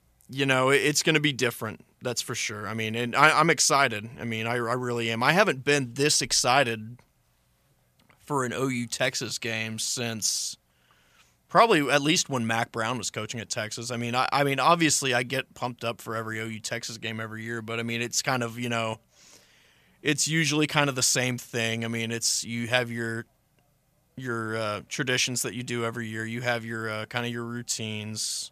you know it's going to be different. That's for sure I mean and I, I'm excited I mean I, I really am I haven't been this excited for an OU Texas game since probably at least when Mac Brown was coaching at Texas I mean I, I mean obviously I get pumped up for every OU Texas game every year but I mean it's kind of you know it's usually kind of the same thing. I mean it's you have your your uh, traditions that you do every year you have your uh, kind of your routines